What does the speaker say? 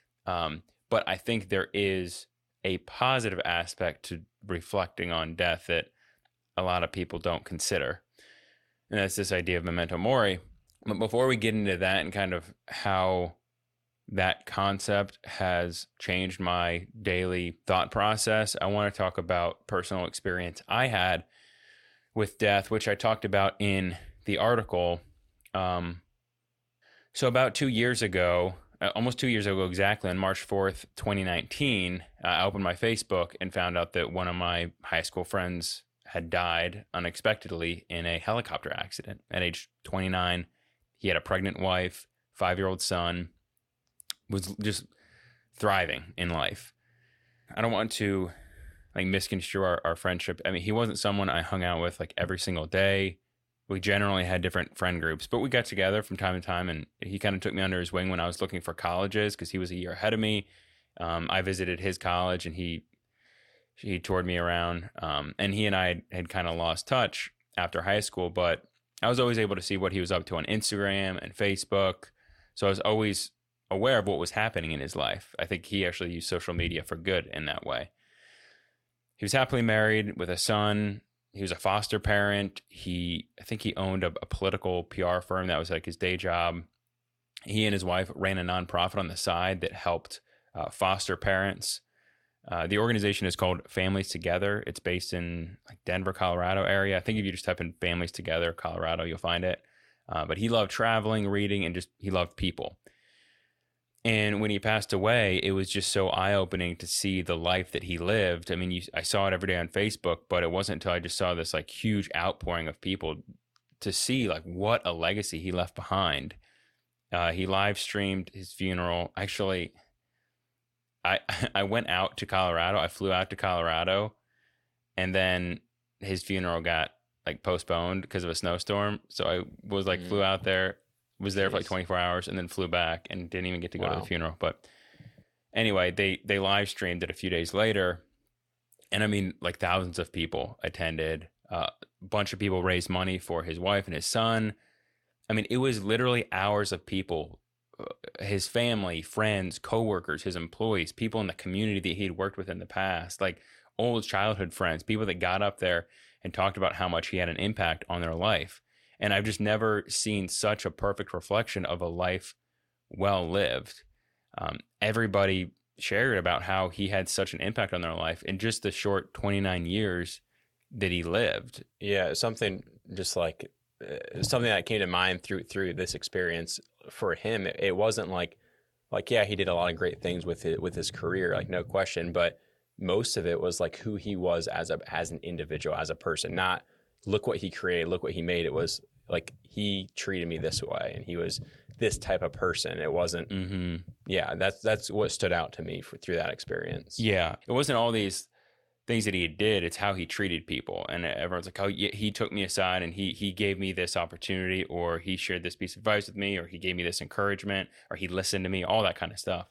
Um, but I think there is a positive aspect to reflecting on death that a lot of people don't consider. And that's this idea of memento mori. But before we get into that and kind of how that concept has changed my daily thought process, I want to talk about personal experience I had with death, which I talked about in the article. Um, so, about two years ago, almost two years ago exactly on march 4th 2019 uh, i opened my facebook and found out that one of my high school friends had died unexpectedly in a helicopter accident at age 29 he had a pregnant wife five-year-old son was just thriving in life i don't want to like misconstrue our, our friendship i mean he wasn't someone i hung out with like every single day we generally had different friend groups, but we got together from time to time. And he kind of took me under his wing when I was looking for colleges because he was a year ahead of me. Um, I visited his college, and he he toured me around. Um, and he and I had, had kind of lost touch after high school, but I was always able to see what he was up to on Instagram and Facebook. So I was always aware of what was happening in his life. I think he actually used social media for good in that way. He was happily married with a son. He was a foster parent. He I think he owned a, a political PR firm that was like his day job. He and his wife ran a nonprofit on the side that helped uh, foster parents. Uh, the organization is called Families Together. It's based in like Denver, Colorado area. I think if you just type in families together, Colorado you'll find it. Uh, but he loved traveling reading and just he loved people. And when he passed away, it was just so eye-opening to see the life that he lived. I mean, you, I saw it every day on Facebook, but it wasn't until I just saw this like huge outpouring of people to see like what a legacy he left behind. Uh, he live-streamed his funeral. Actually, I I went out to Colorado. I flew out to Colorado, and then his funeral got like postponed because of a snowstorm. So I was like mm-hmm. flew out there was there for like 24 hours and then flew back and didn't even get to go wow. to the funeral but anyway they they live streamed it a few days later and i mean like thousands of people attended a uh, bunch of people raised money for his wife and his son i mean it was literally hours of people his family friends coworkers his employees people in the community that he would worked with in the past like old childhood friends people that got up there and talked about how much he had an impact on their life and I've just never seen such a perfect reflection of a life well lived. Um, everybody shared about how he had such an impact on their life in just the short 29 years that he lived. Yeah, something just like uh, something that came to mind through through this experience for him. It, it wasn't like like yeah, he did a lot of great things with it with his career, like no question. But most of it was like who he was as a as an individual, as a person. Not look what he created, look what he made. It was. Like he treated me this way, and he was this type of person. It wasn't, mm-hmm. yeah. That's that's what stood out to me for, through that experience. Yeah, it wasn't all these things that he did. It's how he treated people, and everyone's like, oh, yeah. He took me aside, and he he gave me this opportunity, or he shared this piece of advice with me, or he gave me this encouragement, or he listened to me, all that kind of stuff.